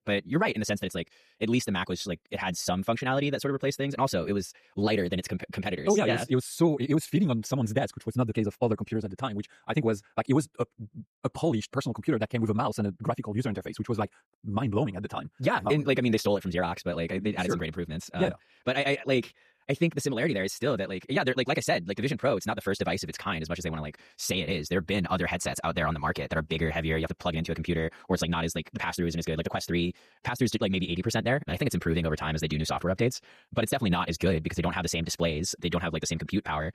But you're right in the sense that it's like at least the Mac was like it had some functionality that sort of replaced things, and also it was lighter than its comp- competitors. Oh yeah, yeah. It was, it was so it, it was fitting on someone's desk, which was not the case of other computers at the time. Which I think was like it was a, a polished personal computer that came with a mouse and a graphical user interface, which was like. Mind-blowing at the time, yeah. Um, and like, I mean, they stole it from Xerox, but like, I, they added sure. some great improvements. Um, yeah, yeah, but I, I like, I think the similarity there is still that, like, yeah, they're like, like I said, like, Division Pro, it's not the first device of its kind, as much as they want to like say it is. There have been other headsets out there on the market that are bigger, heavier. You have to plug it into a computer, or it's like not as like the pass through isn't as good, like the Quest Three pass through is like maybe 80% there. And I think it's improving over time as they do new software updates. But it's definitely not as good because they don't have the same displays, they don't have like the same compute power.